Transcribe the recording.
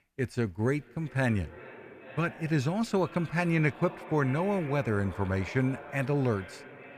it's a great companion but it is also a companion equipped for NOAA weather information and alerts